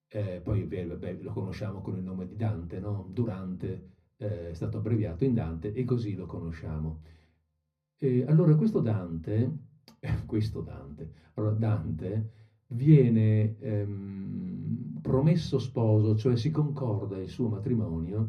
Eh, poi beh, beh, lo conosciamo con il nome di Dante, no? Durante è eh, stato abbreviato in Dante e così lo conosciamo. Eh, allora, questo Dante, questo Dante, allora, Dante viene ehm, promesso sposo, cioè si concorda il suo matrimonio